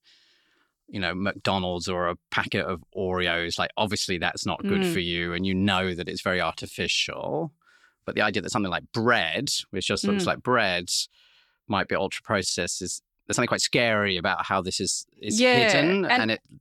you know McDonald's or a packet of Oreos, like obviously that's not good mm. for you, and you know that it's very artificial. But the idea that something like bread, which just looks mm. like bread, might be ultra processed is there's something quite scary about how this is is yeah. hidden and, and it